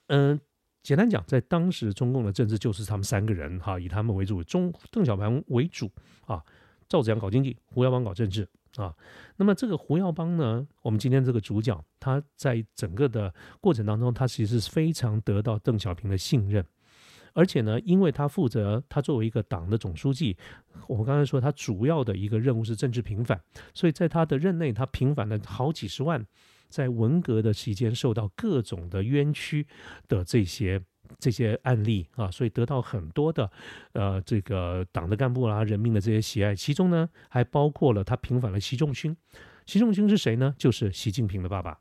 。呃简单讲，在当时中共的政治就是他们三个人哈，以他们为主，中邓小平为主啊，赵子阳搞经济，胡耀邦搞政治啊。那么这个胡耀邦呢，我们今天这个主角，他在整个的过程当中，他其实是非常得到邓小平的信任，而且呢，因为他负责，他作为一个党的总书记，我们刚才说他主要的一个任务是政治平反，所以在他的任内，他平反了好几十万。在文革的期间受到各种的冤屈的这些这些案例啊，所以得到很多的呃这个党的干部啦、啊、人民的这些喜爱，其中呢还包括了他平反了习仲勋。习仲勋是谁呢？就是习近平的爸爸